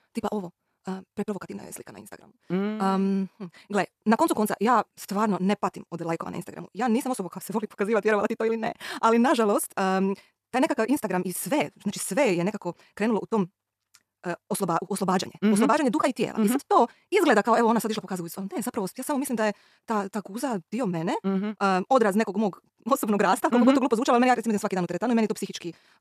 tipa ovo... A, Preprovokativna je slika na Instagramu. Mm. Um, Gle, na koncu konca, ja stvarno ne patim od lajkova na Instagramu. Ja nisam osoba koja se voli pokazivati, vjerovala ti to ili ne. Ali, nažalost, um, taj nekakav Instagram i sve, znači sve je nekako krenulo u tom uh, osloba, oslobađanje. Mm-hmm. Oslobađanje duha i tijela. Mm-hmm. I sad to... Izgleda kao, evo ona sad išla pokazati, ne, zapravo ja samo mislim da je ta, ta guza dio mene, mm-hmm. uh, odraz nekog mog osobnog rasta, koliko mm-hmm. god to glupo zvučalo, ali meni ja recimo idem svaki dan u teretanu i meni je to psihički uh,